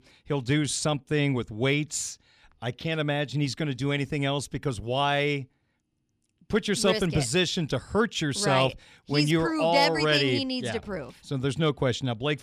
he'll do something with weights. I can't imagine he's gonna do anything else because why? Put yourself in it. position to hurt yourself right. when He's you're proved already. Everything he needs yeah. to prove. So there's no question. Now Blake